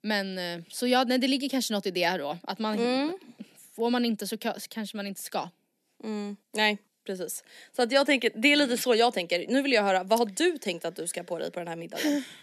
Men så ja, nej det ligger kanske något i det då. Att man, mm. h- får man inte så k- kanske man inte ska. Mm. Nej. Precis. så att jag tänker, det är lite så jag tänker, nu vill jag höra vad har du tänkt att du ska ha på dig på den här middagen?